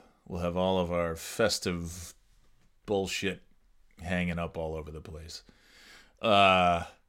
we'll have all of our festive bullshit hanging up all over the place. Uh